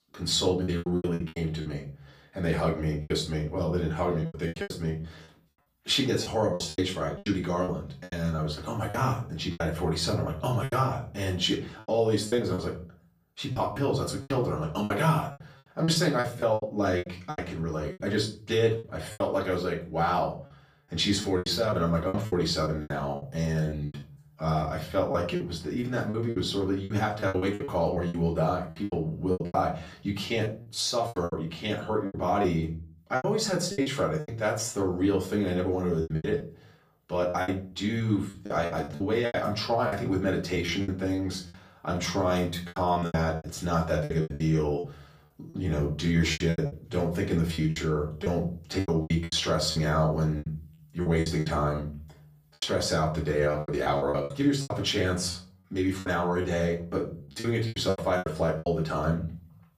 consoled me they really came to me and they hugged me and kissed me well they didn't hug me but they kissed me she gets horrible stage fright judy garland and i was like oh my god and she died at 47 i'm like oh my god and she all these things and i was like she popped pills that's what killed her i'm like oh my god i'm just saying i felt like i could relate i just did i felt like i was like wow and she's 47 i'm like i'm 47 now and uh, I felt like it was, the, even that movie was sort of like, you have to have a wake up call or you will die. People will die. You can't suffer. You can't hurt your body. I've always had stage fright. I think that's the real thing and I never want to admit it. But I do, I, I the way I, I'm trying, I think with meditation and things, I'm trying to calm that. It's not that big of a deal. You know, do your shit. Don't think in the future. Don't take a week stressing out when you're wasting time. Stress out the day of or the hour of. Give yourself a chance, maybe for an hour a day, but doing it to yourself, fight or flight, all the time.